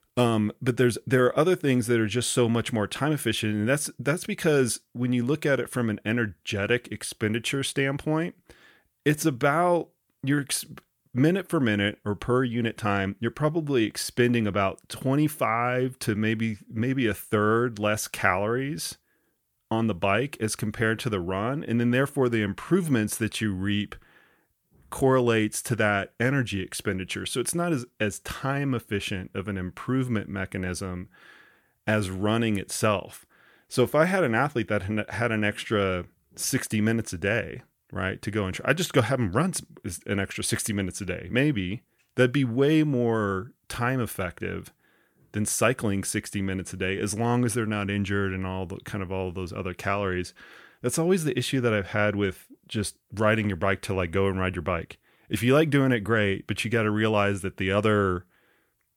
Um, but there's there are other things that are just so much more time efficient. and that's that's because when you look at it from an energetic expenditure standpoint, it's about your ex- minute for minute or per unit time, you're probably expending about 25 to maybe maybe a third less calories on the bike as compared to the run. And then therefore the improvements that you reap, correlates to that energy expenditure so it's not as as time efficient of an improvement mechanism as running itself so if i had an athlete that had an extra 60 minutes a day right to go and i just go have him run an extra 60 minutes a day maybe that'd be way more time effective than cycling 60 minutes a day as long as they're not injured and all the kind of all of those other calories that's always the issue that I've had with just riding your bike to like go and ride your bike. If you like doing it, great, but you got to realize that the other,